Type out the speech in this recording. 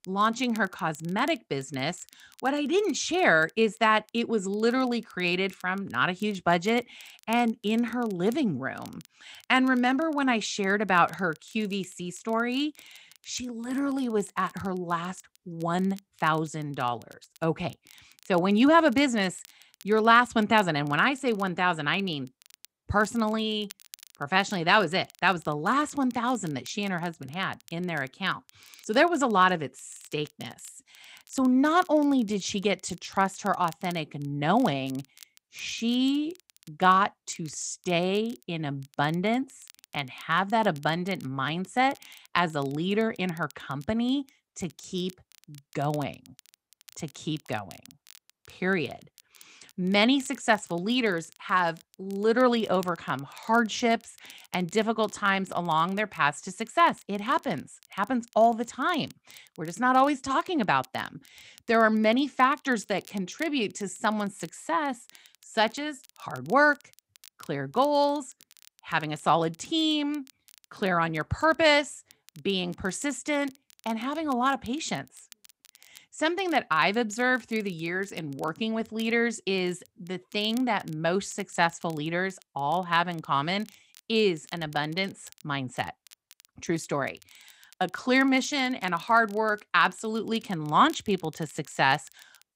launching her cosmetic business what I didn't share is that it was literally created from not a huge budget and in her living room and remember when I shared about her QVC story she literally was at her last $1000 okay so when you have a business your last 1000 and when I say 1000 I mean personally Professionally, that was it. That was the last 1,000 that she and her husband had in their account. So there was a lot of its stakeness. So not only did she get to trust her authentic knowing, she got to stay in abundance and have that abundant mindset as a leader in her company to keep going, to keep going, period. Many successful leaders have literally overcome hardships and difficult times along their paths to success. It happens, it happens all the time. We're just not always talking about them. There are many factors that contribute to someone's success, such as hard work, clear goals, having a solid team, clear on your purpose, being persistent, and having a lot of patience. Something that I've observed through the years in working with leaders is the thing that most successful leaders all have in common is an abundance mindset. True story. A clear mission and a hard work absolutely can launch people to success,